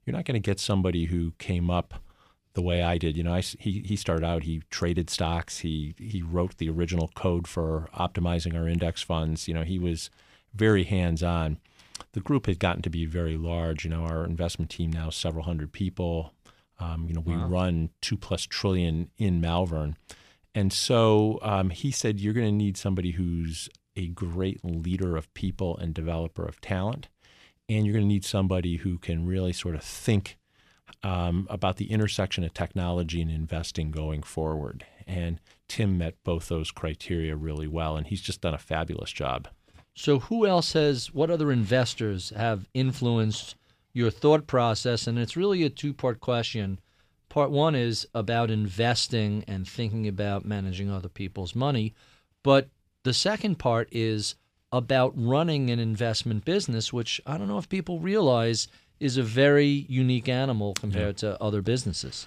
you're not going to get somebody who came up the way I did. You know, I he, he started out. He traded stocks. He he wrote the original code for optimizing our index funds. You know, he was very hands-on. The group had gotten to be very large. You know, our investment team now several hundred people. Um, you know, wow. we run two plus trillion in Malvern." And so um, he said, you're going to need somebody who's a great leader of people and developer of talent. And you're going to need somebody who can really sort of think um, about the intersection of technology and investing going forward. And Tim met both those criteria really well. And he's just done a fabulous job. So, who else has, what other investors have influenced your thought process? And it's really a two part question. Part one is about investing and thinking about managing other people's money. But the second part is about running an investment business, which I don't know if people realize is a very unique animal compared yeah. to other businesses.